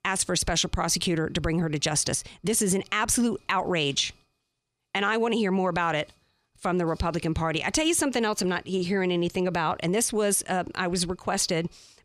asked for a special prosecutor to bring her to justice. This is an absolute outrage. And I want to hear more about it from the Republican Party. I tell you something else I'm not hearing anything about. And this was, uh, I was requested.